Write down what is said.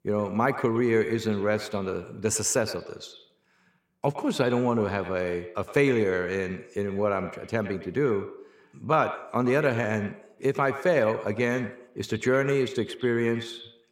You know, my career isn't rest on the, the success of this. Of course, I don't want to have a, a failure in, in what I'm attempting to do. But on the other hand, if I fail again, it's the journey, it's the experience.